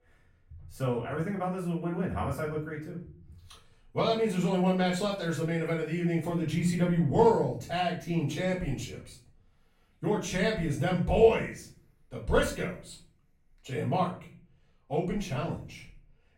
So everything about this was win win. Homicide looked great too. Well, that means there's only one match left. There's the main event of the evening for the GCW World Tag Team Championships. Your champions, them boys, the Briscoes, Jay and Mark, open challenge.